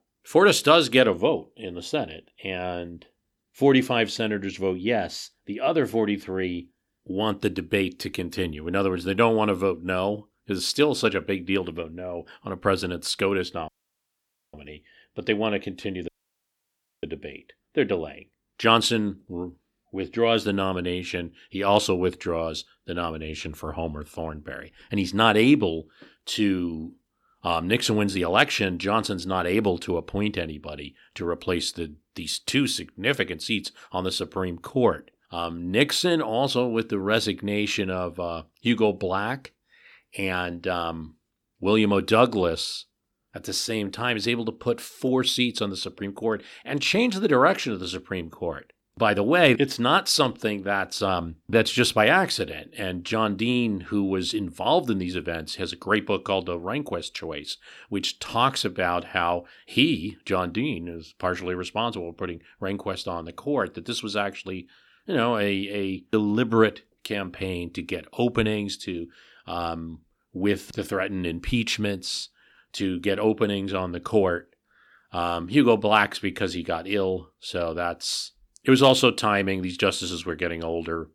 Fortas does get a vote in the Senate and 45 senators vote yes the other 43 want the debate to continue in other words they don't want to vote no it's still such a big deal to vote no on a president's scotus nominee but they want to continue the debate they're delaying johnson withdraws the nomination he also withdraws the nomination for homer thornberry and he's not able to um nixon wins the election johnson's not able to appoint anybody to replace the these two significant seats on the supreme court um, Nixon also, with the resignation of uh, Hugo Black and um, William O. Douglas, at the same time, is able to put four seats on the Supreme Court and change the direction of the Supreme Court. By the way, it's not something that's um, that's just by accident. And John Dean, who was involved in these events, has a great book called The Rehnquist Choice, which talks about how he, John Dean, is partially responsible for putting Rehnquist on the court. That this was actually you know a, a deliberate campaign to get openings to um, with the threatened impeachments to get openings on the court um, Hugo Blacks because he got ill so that's it was also timing these justices were getting older